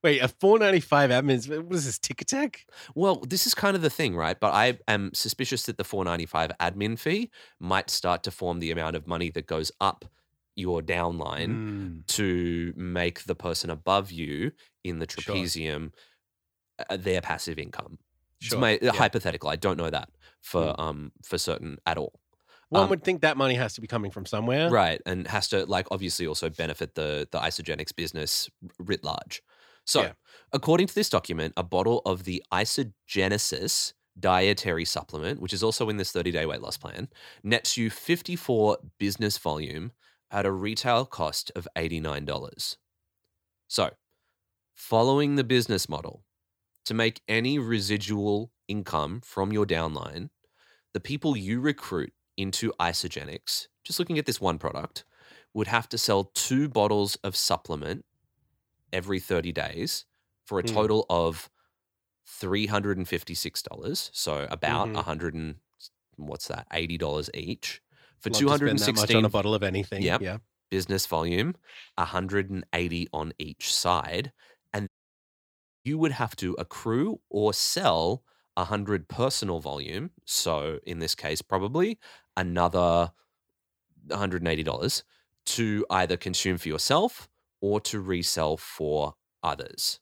wait, a four ninety five admin? What is this tick attack? Well, this is kind of the thing, right? But I am suspicious that the four ninety five admin fee might start to form the amount of money that goes up your downline mm. to make the person above you. In the trapezium, sure. uh, their passive income. It's sure. so my yeah. hypothetical. I don't know that for mm. um, for certain at all. One um, would think that money has to be coming from somewhere. Right. And has to, like, obviously also benefit the, the isogenics business writ large. So, yeah. according to this document, a bottle of the isogenesis dietary supplement, which is also in this 30 day weight loss plan, nets you 54 business volume at a retail cost of $89. So, Following the business model, to make any residual income from your downline, the people you recruit into isogenics, just looking at this one product would have to sell two bottles of supplement every thirty days for a total of three hundred and fifty six dollars. So about a mm-hmm. hundred and what's that? eighty dollars each for two hundred and sixteen a bottle of anything. Yep, yeah. business volume, a hundred and eighty on each side. And you would have to accrue or sell 100 personal volume. So, in this case, probably another $180 to either consume for yourself or to resell for others.